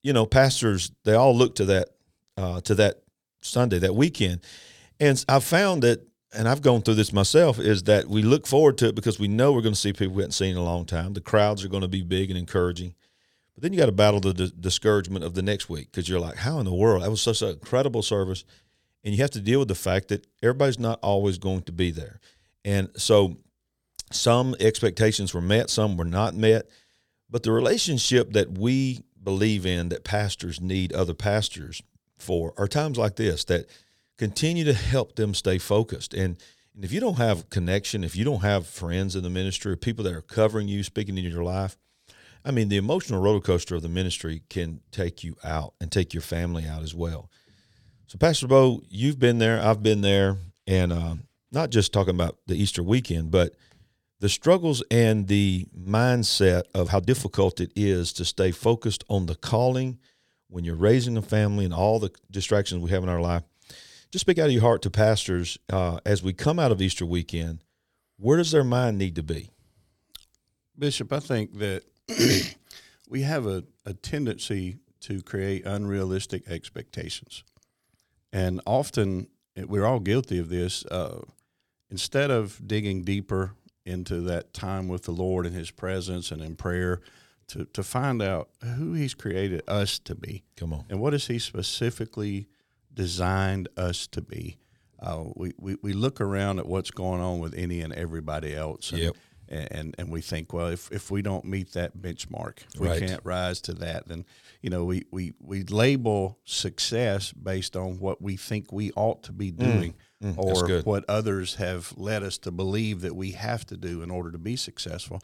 you know, pastors they all look to that uh, to that Sunday that weekend, and I've found that. And I've gone through this myself is that we look forward to it because we know we're going to see people we haven't seen in a long time. The crowds are going to be big and encouraging. But then you got to battle the d- discouragement of the next week because you're like, how in the world? That was such an incredible service. And you have to deal with the fact that everybody's not always going to be there. And so some expectations were met, some were not met. But the relationship that we believe in that pastors need other pastors for are times like this that. Continue to help them stay focused. And if you don't have connection, if you don't have friends in the ministry or people that are covering you, speaking in your life, I mean, the emotional roller coaster of the ministry can take you out and take your family out as well. So, Pastor Bo, you've been there, I've been there, and uh, not just talking about the Easter weekend, but the struggles and the mindset of how difficult it is to stay focused on the calling when you're raising a family and all the distractions we have in our life just speak out of your heart to pastors uh, as we come out of easter weekend where does their mind need to be bishop i think that we have a, a tendency to create unrealistic expectations and often we're all guilty of this uh, instead of digging deeper into that time with the lord in his presence and in prayer to, to find out who he's created us to be come on and what is he specifically designed us to be. Uh, we, we, we look around at what's going on with any and everybody else and, yep. and, and, and we think well if, if we don't meet that benchmark, if right. we can't rise to that then you know we, we, we label success based on what we think we ought to be doing. Mm. Mm, or what others have led us to believe that we have to do in order to be successful